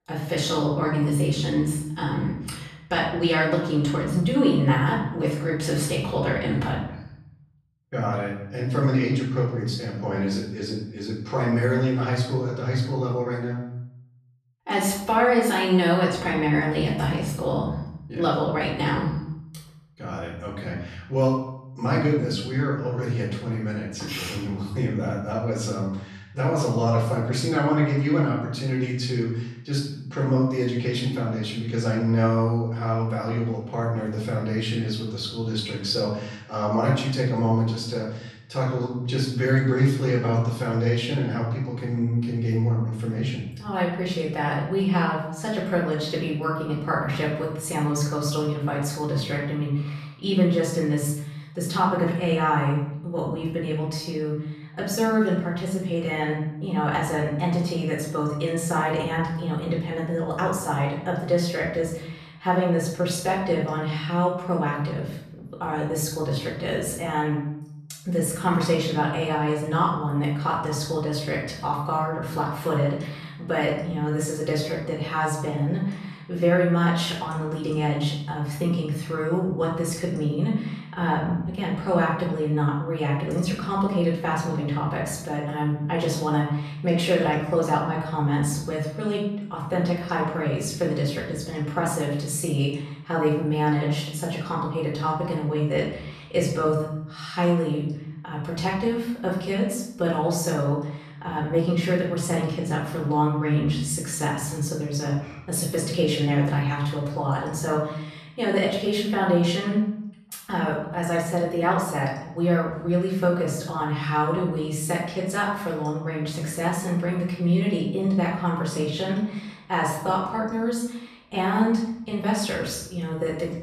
official organizations um, but we are looking towards doing that with groups of stakeholder input got it and from an age appropriate standpoint is it is it is it primarily in the high school at the high school level right now as far as I know, it's primarily at the high school yeah. level right now. Got it. Okay. Well, my goodness, we are already at 20 minutes. you can you believe that? That was, um, that was a lot of fun, christina. i want to give you an opportunity to just promote the education foundation because i know how valuable a partner the foundation is with the school district. so um, why don't you take a moment just to talk a little, just very briefly about the foundation and how people can can gain more information. oh, i appreciate that. we have such a privilege to be working in partnership with the san luis coastal unified school district. i mean, even just in this this topic of ai what we've been able to observe and participate in and, you know, as an entity that's both inside and, you know, independently a little outside of the district is having this perspective on how proactive uh, the school district is. And this conversation about AI is not one that caught this school district off guard or flat footed. But, you know, this is a district that has been very much on the leading edge of thinking through what this could mean. Um, again, proactively and not reactively. These are complicated, fast moving topics, but um, I just want to make sure that I close out my comments with really authentic high praise for the district. It's been impressive to see how they've managed such a complicated topic in a way that is both highly. Uh, Protective of kids, but also uh, making sure that we're setting kids up for long range success. And so there's a a sophistication there that I have to applaud. And so, you know, the Education Foundation. Uh, as I said at the outset, we are really focused on how do we set kids up for long range success and bring the community into that conversation as thought partners and investors. You know, that, that